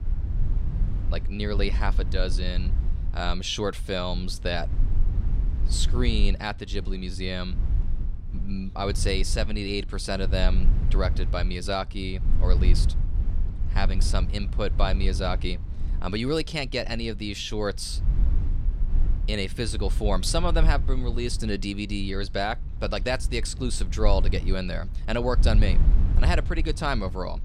like nearly half a dozen um, short films that screen at the Ghibli Museum. I would say seventy-eight percent of them directed by Miyazaki, or at least having some input by Miyazaki. Um, but you really can't get any of these shorts in a physical form. Some of them have been released in a DVD years back but like that's the exclusive draw to get you in there and it worked on me and i had a pretty good time overall